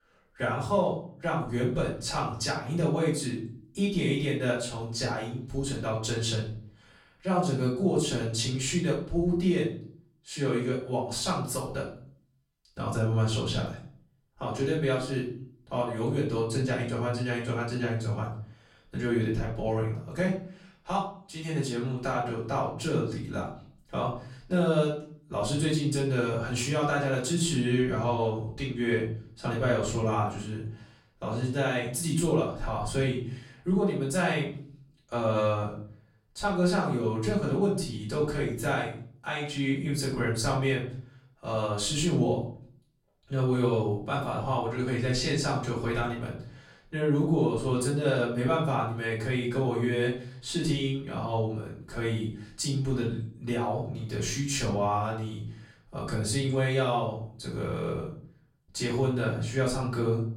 然后。让原本唱假音的位置，一点一点的从假音铺成到真声，让整个过程情绪的铺垫是有一个往上走的，然后再慢慢收下来。好，绝对不要是哦，永远都真假音转换、真假音转换、真假音转换，那就有点太 boring 了。OK，好，今天的节目大家就到这里了。好，那老师最近真的很需要大家的支持，然后订阅。上礼拜有说啦，就是。老师现在自己做了，好，所以如果你们在呃唱歌上有任何的问题，都可以在 IG Instagram 上面呃私信我，那我有办法的话，我就可以在线上就回答你们。那如果说真的没办法，你们也可以跟我约试听，然后我们可以进一步的聊你的需求啊，你呃可能是因为要这个结婚了，需要唱歌。